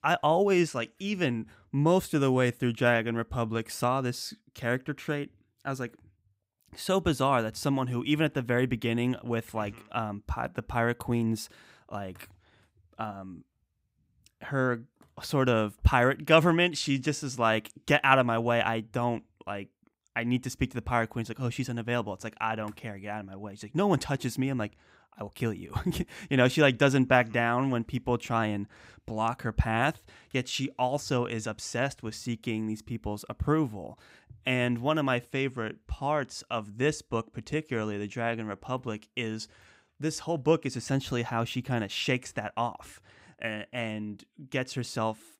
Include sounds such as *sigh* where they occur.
I always like even most of the way through Dragon Republic saw this character trait. I was like, so bizarre that someone who even at the very beginning with like mm-hmm. um, py- the pirate queen's like. Um, her sort of pirate government, she just is like, get out of my way. I don't like, I need to speak to the pirate queen. It's like, oh, she's unavailable. It's like, I don't care. Get out of my way. She's like, no one touches me. I'm like, I will kill you. *laughs* you know, she like doesn't back down when people try and block her path. Yet she also is obsessed with seeking these people's approval. And one of my favorite parts of this book, particularly The Dragon Republic, is this whole book is essentially how she kind of shakes that off and gets herself